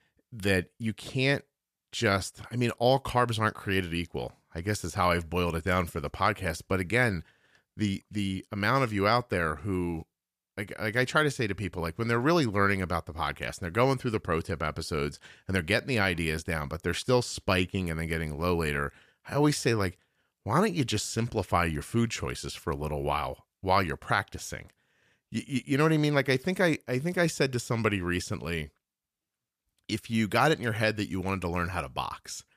that you can't just I mean all carbs aren't created equal. I guess is how I've boiled it down for the podcast. But again, the the amount of you out there who like like I try to say to people like when they're really learning about the podcast and they're going through the pro tip episodes and they're getting the ideas down but they're still spiking and then getting low later I always say like why don't you just simplify your food choices for a little while while you're practicing you, you, you know what i mean like i think i i think i said to somebody recently if you got it in your head that you wanted to learn how to box